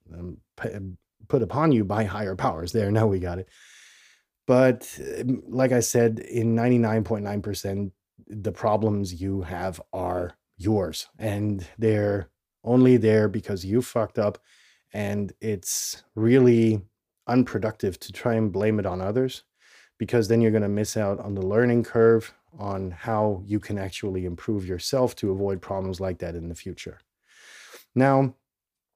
um, put upon you by higher powers there now we got it but like I said in ninety nine point nine percent the problems you have are yours and they're only there because you fucked up, and it's really unproductive to try and blame it on others because then you're going to miss out on the learning curve on how you can actually improve yourself to avoid problems like that in the future. Now,